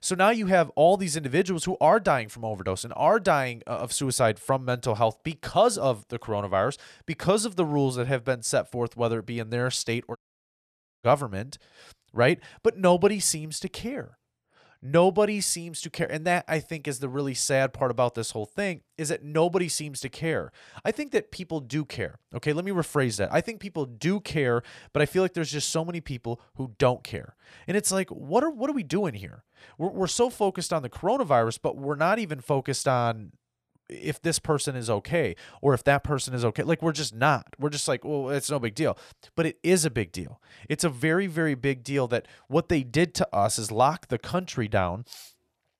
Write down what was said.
So now you have all these individuals who are dying from overdose and are dying of suicide from mental health because of the coronavirus, because of the rules that have been set forth, whether it be in their state or government. Right. But nobody seems to care. Nobody seems to care and that I think is the really sad part about this whole thing is that nobody seems to care. I think that people do care. Okay, let me rephrase that. I think people do care, but I feel like there's just so many people who don't care. And it's like what are what are we doing here? We're we're so focused on the coronavirus but we're not even focused on if this person is okay, or if that person is okay, like, we're just not, we're just like, well, it's no big deal, but it is a big deal. It's a very, very big deal that what they did to us is lock the country down,